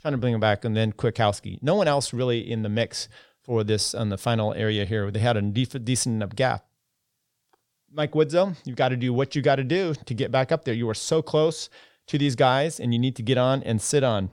to bring him back, and then Kwiatkowski. No one else really in the mix for this on the final area here they had a def- decent enough gap mike woodzo you've got to do what you got to do to get back up there you are so close to these guys and you need to get on and sit on